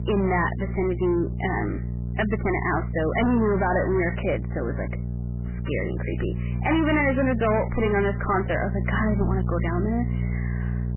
in that vicinity um, of the tenant house. So, and we knew about it when we were kids. So it was like scary and creepy. And even as an adult, putting on this concert, I was like, God, I don't want to go down there.